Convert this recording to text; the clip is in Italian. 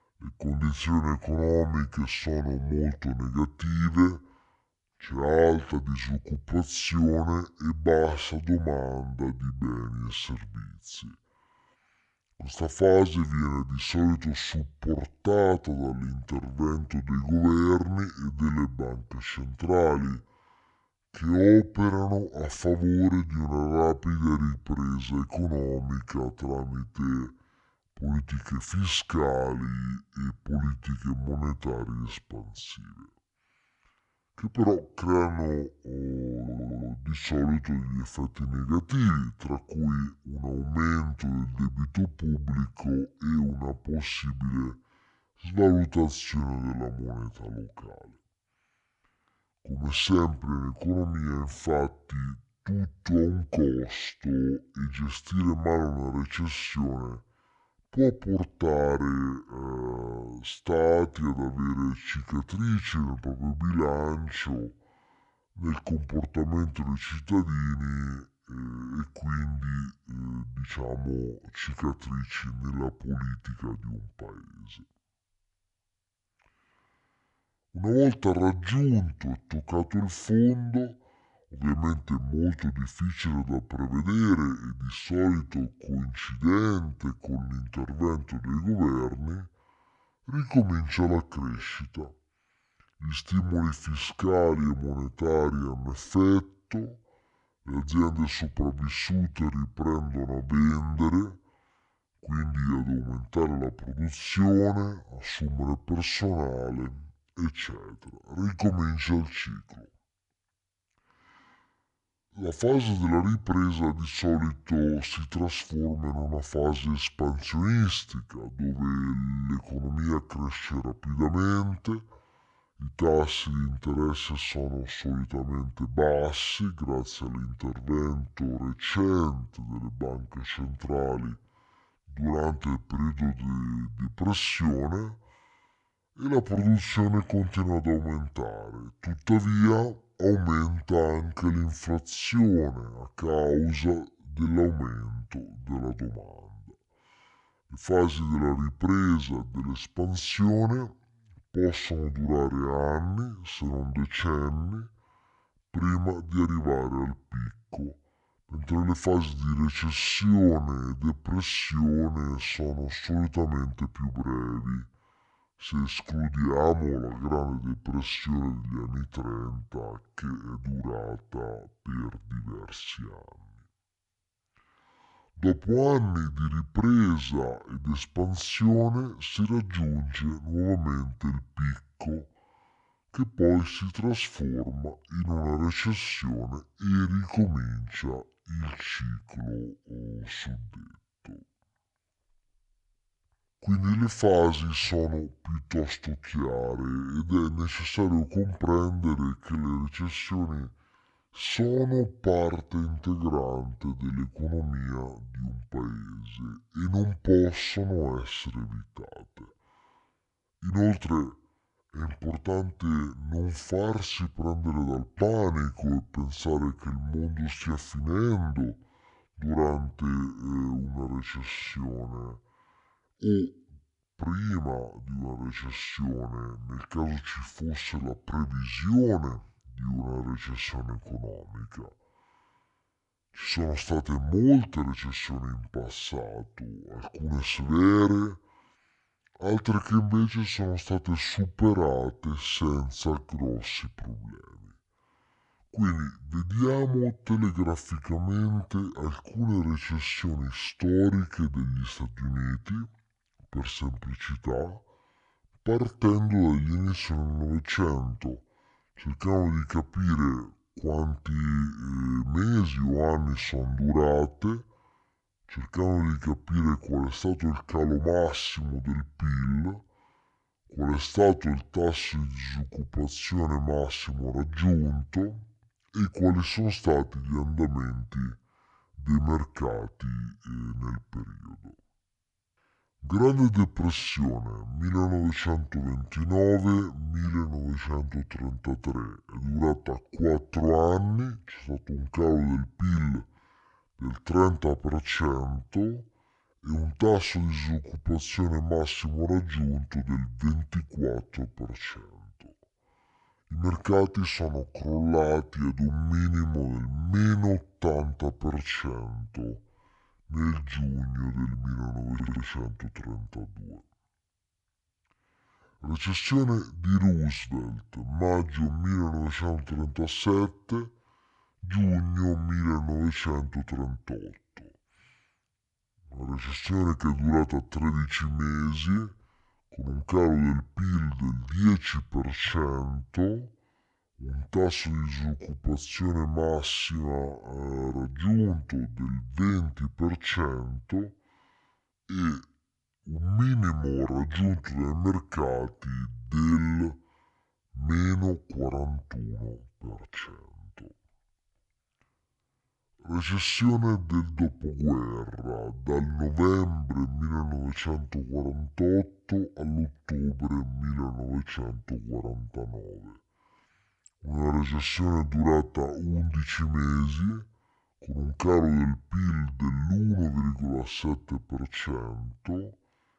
Le condizioni economiche sono molto negative. C'è alta disoccupazione e bassa domanda di beni e servizi. Questa fase viene di solito supportata dall'intervento dei governi e delle banche centrali, che operano a favore di una rapida ripresa economica tramite politiche fiscali e politiche monetarie espansive, che però creano oh, di solito degli effetti negativi, tra cui un aumento del debito pubblico e una possibile svalutazione della moneta locale. Come sempre in economia, infatti, tutto ha un costo e gestire male una recessione può portare eh, stati ad avere cicatrici nel proprio bilancio, nel comportamento dei cittadini eh, e quindi, eh, diciamo, cicatrici nella politica di un paese. Una volta raggiunto e toccato il fondo, ovviamente molto difficile da prevedere e di solito coincidente con l'intervento dei governi, ricomincia la crescita. Gli stimoli fiscali e monetari hanno effetto. Le aziende sopravvissute riprendono a vendere, quindi ad aumentare la produzione, assumere personale, eccetera. Ricomincia il ciclo. La fase della ripresa di solito si trasforma in una fase espansionistica, dove l'economia cresce rapidamente, i tassi di interesse sono solitamente bassi, grazie all'intervento recente delle banche centrali durante il periodo di depressione, e la produzione continua ad aumentare. Tuttavia aumenta anche l'inflazione a causa dell'aumento della domanda. Le fasi della ripresa e dell'espansione possono durare anni, se non decenni, prima di arrivare al picco, mentre le fasi di recessione e depressione sono solitamente più brevi, se escludiamo la Grande Depressione degli anni 30 che è durata per diversi anni. Dopo anni di ripresa ed espansione si raggiunge nuovamente il picco, che poi si trasforma in una recessione e ricomincia il ciclo suddetto. Quindi le fasi sono piuttosto chiare ed è necessario comprendere che le recessioni sono parte integrante dell'economia di un paese e non possono essere evitate. Inoltre è importante non farsi prendere dal panico e pensare che il mondo stia finendo durante una recessione o prima di una recessione nel caso ci fosse la previsione di una recessione economica. Ci sono state molte recessioni in passato, alcune severe, altre che invece sono state superate senza grossi problemi. Quindi vediamo telegraficamente alcune recessioni storiche degli Stati Uniti, per semplicità, partendo dagli inizi del Novecento, Cerchiamo di capire quanti mesi o anni sono durate, cercando di capire qual è stato il calo massimo del PIL, qual è stato il tasso di disoccupazione massimo raggiunto e quali sono stati gli andamenti dei mercati nel periodo. Grande Depressione 1929-1933 è durata 4 anni, c'è stato un calo del PIL del 30% e un tasso di disoccupazione massimo raggiunto del 24%. I mercati sono crollati ad un minimo del meno 80% nel giugno del 1932. Recessione di Roosevelt, maggio 1937, giugno 1938. Una recessione che è durata 13 mesi, con un calo del PIL del 10%, un tasso di disoccupazione massima raggiunto del 20%, e un minimo raggiunto dai mercati del... Meno 41%. Recessione del dopoguerra dal novembre 1948 all'ottobre 1949. Una recessione durata 11 mesi, con un calo del PIL dell'1,7%